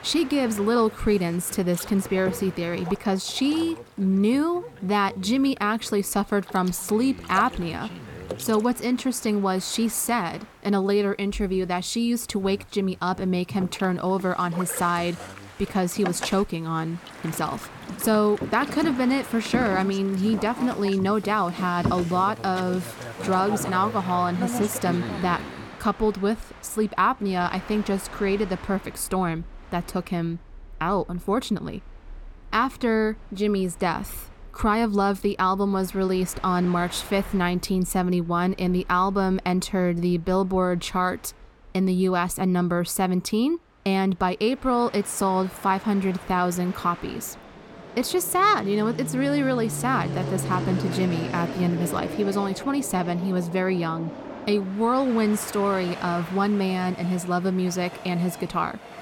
she gives little credence to this conspiracy theory because she knew that Jimmy actually suffered from sleep apnea. So, what's interesting was she said in a later interview that she used to wake Jimmy up and make him turn over on his side. Because he was choking on himself. So that could have been it for sure. I mean, he definitely, no doubt, had a lot of drugs and alcohol in his system that coupled with sleep apnea, I think just created the perfect storm that took him out, unfortunately. After Jimmy's death, Cry of Love, the album was released on March 5th, 1971, and the album entered the Billboard chart in the US at number 17. And by April, it sold 500,000 copies. It's just sad. You know, it's really, really sad that this happened to Jimmy at the end of his life. He was only 27. He was very young. A whirlwind story of one man and his love of music and his guitar,